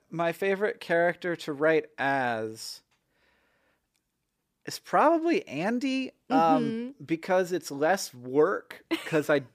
my favorite character to write as is probably Andy mm-hmm. um, because it's less work because I